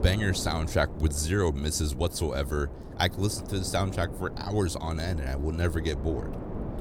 banger soundtrack with zero misses whatsoever. I could listen to the soundtrack for hours on end and I will never get bored.